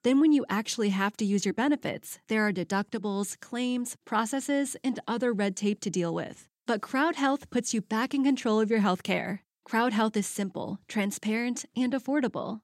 then when you actually have to use your benefits there are deductibles claims processes and other red tape to deal with but crowd health puts you back in control of your health care crowd health is simple transparent and affordable